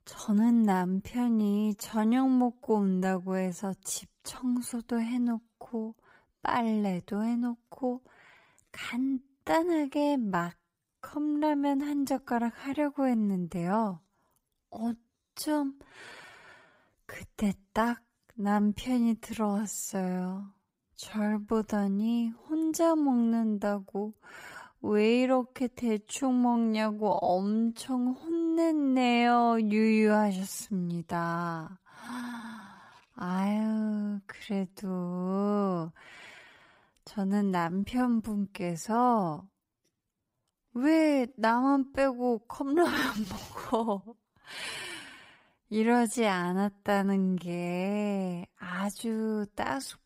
저는 남편이 저녁 먹고 온다고 해서 집 청소도 해놓고, 빨래도 해놓고, 간단하게 막 컵라면 한 젓가락 하려고 했는데요. 어쩜, 그때 딱 남편이 들어왔어요. 절 보더니 혼자 먹는다고 왜 이렇게 대충 먹냐고 엄청 혼냈네요. 유유하셨습니다. 아유 그래도 저는 남편분께서 왜 나만 빼고 컵라면 먹어 이러지 않았다는 게 아주